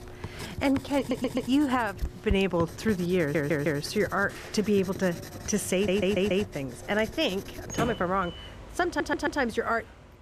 and kent you have been able through the years through your art to be able to to say things and i think tell me if i'm wrong sometimes your art